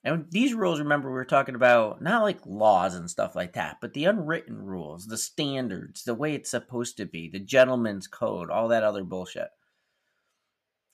And these rules, remember, we were talking about not like laws and stuff like that, but the unwritten rules, the standards, the way it's supposed to be, the gentleman's code, all that other bullshit.